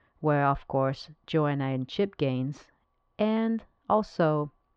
were of course Joanna and i chip Gaines, and also